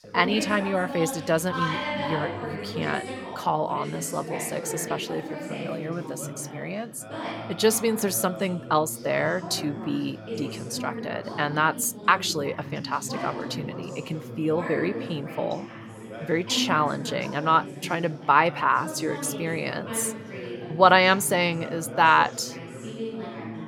anytime you are phased it doesn't mean you're you can't call on this level 6 especially if you're familiar with this experience it just means there's something else there to be deconstructed and that's actually a fantastic opportunity it can feel very painful very challenging i'm not trying to bypass your experience what i am saying is that